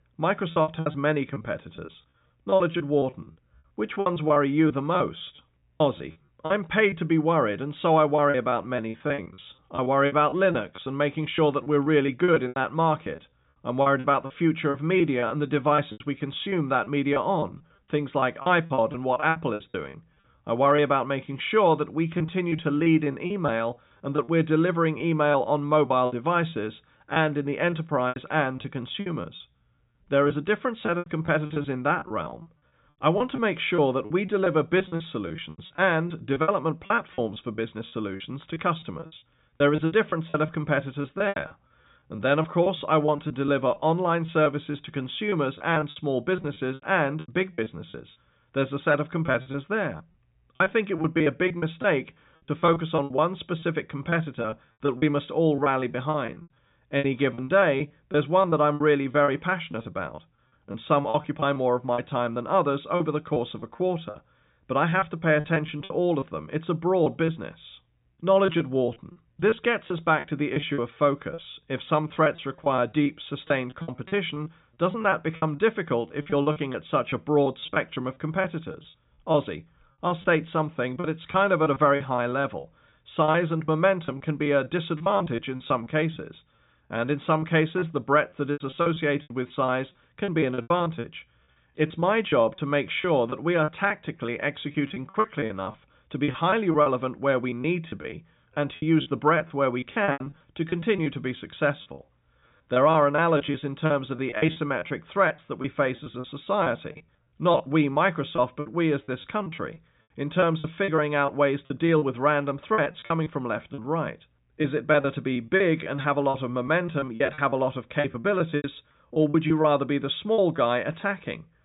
Microsoft has many competitors. Knowledge at Wharton. Which ones worry you the most? Aussie, I'm paid to be worried and so I worry about many things. I worry about Linux and making sure that we're really good in that market. I'm worried about the future of media and the devices we consume that media on, things like iPod and what Apple is doing. I worry about making sure that we continue to lead in email and that we're delivering email on mobile devices and in the enterprise and to consumers. There is a different set of competitors in that realm. I want to make sure that we deliver business solutions and development platforms for business solutions to customers. There is a different set of competitors there. And then, of course, I want to deliver online services to consumers and small businesses and big businesses. There's a set of competitors there. I think it would be a big mistake to focus on one specific competitor that we must all rally behind. Any given day, there's one that I'm really very passionate about and some occupy more of my time than others over the course of a quarter. But I have to pay attention to all of them. It's a broad business. Knowledge at Wharton. This gets us back to the issue of focus. If some threats require deep, sustained competition, doesn't that become difficult if you're looking at such a broad spectrum of competitors? Aussie. I'll state something, but it's kind of at a very high level. Size and momentum can be a disadvantage in some cases. And in some cases, the breadth that is associated with size can be an advantage. It's my job to make sure that we are tactically executing quickly enough to be highly relevant where we need to be, and to use the breadth where we can to continue to be successful. There are analogies in terms of the asymmetric threats that we face as a society not we, Microsoft, but we as this country in terms of figuring out ways to deal with random threats coming from left and right. Is it better to be big and have a lot of momentum yet have a lot of capabilities, or would you rather be the small guy attacking?